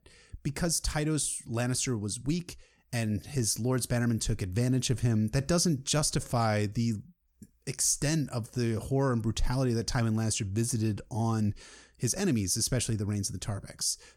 because Titus Lannister was weak and his Lord's Bannerman took advantage of him, that doesn't justify the extent of the horror and brutality that and Lannister visited on. His enemies, especially the reigns of the Tarbes,